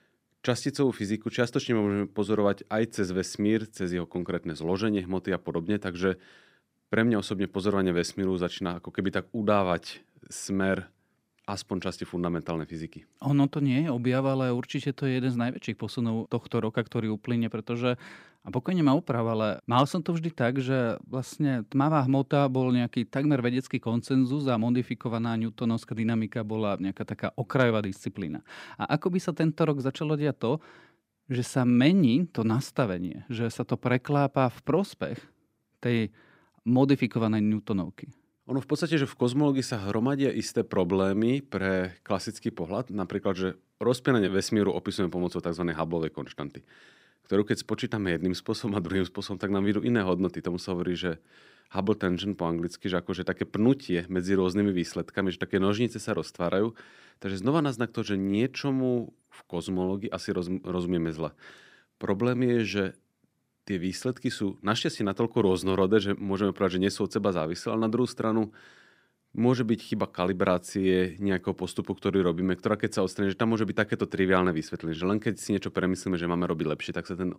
Časticovú fyziku čiastočne môžeme pozorovať aj cez vesmír, cez jeho konkrétne zloženie, hmoty a podobne. Takže pre mňa osobne pozorovanie vesmíru začína ako keby tak udávať smer aspoň časti fundamentálnej fyziky. Ono to nie je objav, ale určite to je jeden z najväčších posunov tohto roka, ktorý uplyne, pretože, a pokojne ma úprava, ale mal som to vždy tak, že vlastne tmavá hmota bol nejaký takmer vedecký koncenzus a modifikovaná newtonovská dynamika bola nejaká taká okrajová disciplína. A ako by sa tento rok začalo diať to, že sa mení to nastavenie, že sa to preklápa v prospech tej modifikovanej newtonovky. Ono v podstate, že v kozmológii sa hromadia isté problémy pre klasický pohľad. Napríklad, že rozpínanie vesmíru opisujeme pomocou tzv. hubble konštanty, ktorú keď spočítame jedným spôsobom a druhým spôsobom, tak nám vyjdú iné hodnoty. Tomu sa hovorí, že Hubble tension po anglicky, že akože také pnutie medzi rôznymi výsledkami, že také nožnice sa roztvárajú. Takže znova naznak to, že niečomu v kozmológii asi rozumieme zle. Problém je, že tie výsledky sú našťastie natoľko rôznorodé, že môžeme povedať, že nie sú od seba závislé, ale na druhú stranu môže byť chyba kalibrácie nejakého postupu, ktorý robíme, ktorá keď sa odstraní, že tam môže byť takéto triviálne vysvetlenie, že len keď si niečo premyslíme, že máme robiť lepšie, tak sa ten